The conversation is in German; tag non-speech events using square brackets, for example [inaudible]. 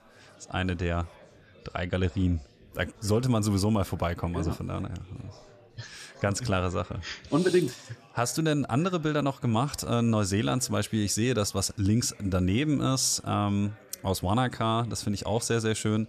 ist eine der drei Galerien. Da sollte man sowieso mal vorbeikommen. Ja. Also von daher. Ganz klare Sache. [laughs] Unbedingt. Hast du denn andere Bilder noch gemacht? In Neuseeland zum Beispiel. Ich sehe das, was links daneben ist, ähm, aus Wanaka. Das finde ich auch sehr, sehr schön,